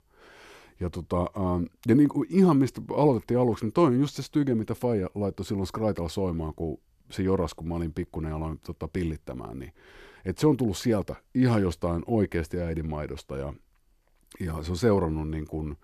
Ja, tota, ja niin kuin, ihan mistä aloitettiin aluksi, niin toi on just se styge, mitä Faja laittoi silloin Skraitalla soimaan, kun se joras, kun mä olin pikkuinen ja aloin tota pillittämään. Niin, se on tullut sieltä ihan jostain oikeasti äidin maidosta ja, ja se on seurannut niin kuin